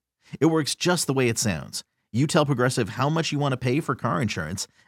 It works just the way it sounds. You tell Progressive how much you want to pay for car insurance,